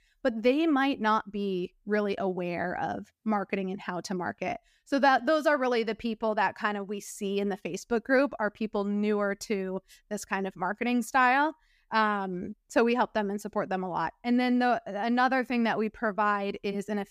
but they might not be really aware of marketing and how to market so that those are really the people that kind of we see in the facebook group are people newer to this kind of marketing style um, so we help them and support them a lot and then the, another thing that we provide is an